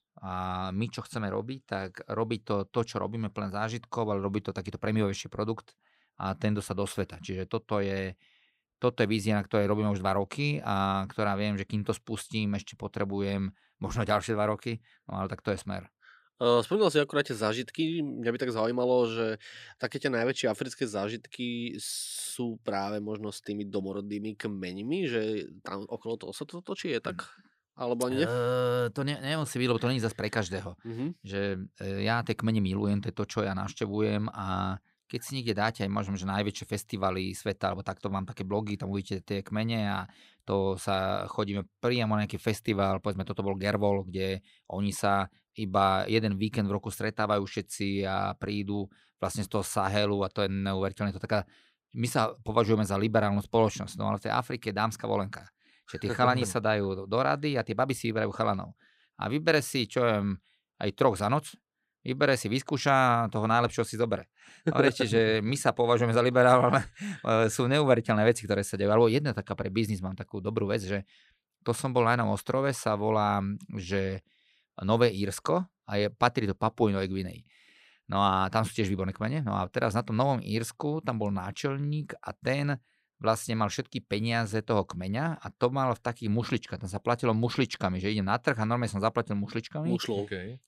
A my, čo chceme robiť, tak robiť to, to, čo robíme, plen zážitkov, ale robiť to takýto premiovejší produkt a ten sa do sveta. Čiže toto je, toto je vízia, na ktorej robíme už dva roky a ktorá viem, že kým to spustím, ešte potrebujem možno ďalšie dva roky, no ale tak to je smer. Uh, Spomínal si akorát tie zažitky, mňa by tak zaujímalo, že také tie najväčšie africké zážitky sú práve možno s tými domorodými kmenmi, že tam okolo toho sa to točí, je tak? Mm. Alebo nie? Uh, to nie je si vy, lebo to nie je zase pre každého. Mm-hmm. Že, uh, ja tie kmene milujem, to je to, čo ja navštevujem a keď si niekde dáte aj možno, že najväčšie festivaly sveta, alebo takto mám také blogy, tam uvidíte tie kmene a to sa chodíme priamo na nejaký festival, povedzme toto bol Gervol, kde oni sa iba jeden víkend v roku stretávajú všetci a prídu vlastne z toho Sahelu a to je neuveriteľné. To taká, my sa považujeme za liberálnu spoločnosť, no ale v tej Afrike je dámska volenka. Čiže tie chalani sa dajú do, do rady a tie baby si vyberajú chalanov. A vybere si, čo je aj troch za noc, vybere si, vyskúša toho najlepšieho si dobre. Ale že my sa považujeme za liberálne, ale sú neuveriteľné veci, ktoré sa dejú. Alebo jedna taká pre biznis, mám takú dobrú vec, že to som bol aj na ostrove, sa volá, že Nové Írsko a je, patrí do Papuňovej Gvinej. No a tam sú tiež výborné kmene. No a teraz na tom Novom Írsku, tam bol náčelník a ten vlastne mal všetky peniaze toho kmeňa a to mal v takých mušličkach. Tam sa platilo mušličkami, že idem na trh a normálne som zaplatil mušličkami. Mušli,